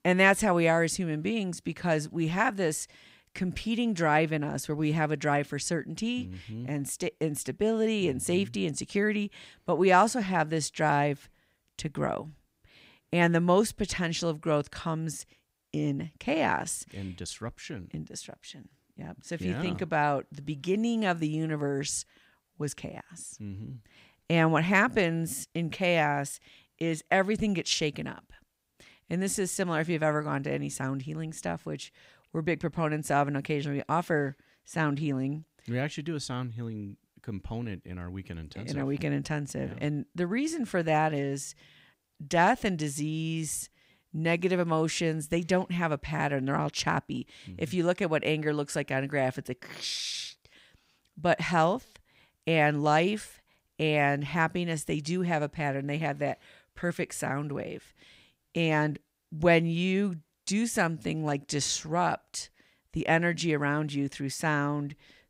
And that's how we are as human beings, because we have this competing drive in us, where we have a drive for certainty mm-hmm. and, st- and stability and safety mm-hmm. and security. But we also have this drive to grow, and the most potential of growth comes in chaos and disruption. In disruption. Yeah. So if yeah. you think about the beginning of the universe was chaos, mm-hmm. and what happens in chaos is everything gets shaken up, and this is similar if you've ever gone to any sound healing stuff, which we're big proponents of, and occasionally we offer sound healing. We actually do a sound healing component in our weekend intensive. In our weekend intensive, yeah. and the reason for that is death and disease. Negative emotions, they don't have a pattern. They're all choppy. Mm-hmm. If you look at what anger looks like on a graph, it's a ksh. but health and life and happiness, they do have a pattern. They have that perfect sound wave. And when you do something like disrupt the energy around you through sound,